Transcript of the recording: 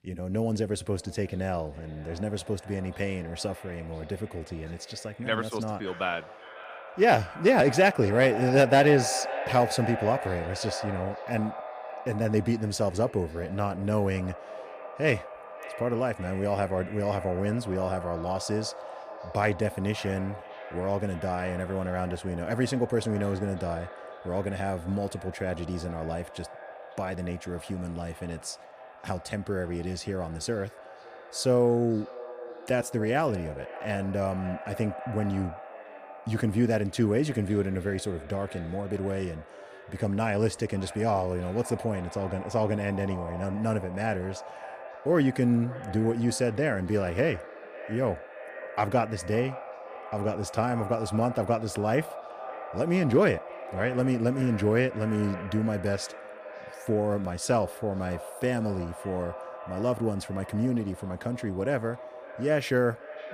you know no one's ever supposed to take an l and there's never supposed to be any pain or suffering or difficulty and it's just like no, never that's supposed not, to feel bad yeah, yeah, exactly. Right. That that is how some people operate. Right? It's just, you know, and and then they beat themselves up over it, not knowing, hey, it's part of life, man. We all have our we all have our wins, we all have our losses. By definition, we're all gonna die, and everyone around us we know, every single person we know is gonna die. We're all gonna have multiple tragedies in our life just by the nature of human life and it's how temporary it is here on this earth. So that's the reality of it. And um I think when you you can view that in two ways. You can view it in a very sort of dark and morbid way, and become nihilistic and just be, oh, well, you know, what's the point? It's all going. to, It's all going to end anyway. No, none of it matters. Or you can do what you said there and be like, hey, yo, I've got this day, I've got this time, I've got this month, I've got this life. Let me enjoy it, right? Let me let me enjoy it. Let me do my best for myself, for my family, for my loved ones, for my community, for my country, whatever. Yeah, sure.